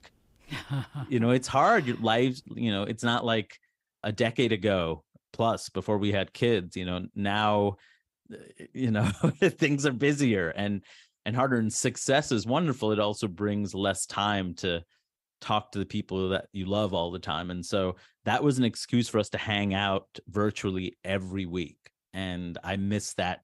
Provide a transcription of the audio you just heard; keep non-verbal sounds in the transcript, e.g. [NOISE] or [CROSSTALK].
[LAUGHS] you know it's hard Your life you know it's not like a decade ago plus before we had kids you know now you know [LAUGHS] things are busier and and harder and success is wonderful it also brings less time to talk to the people that you love all the time and so that was an excuse for us to hang out virtually every week and i miss that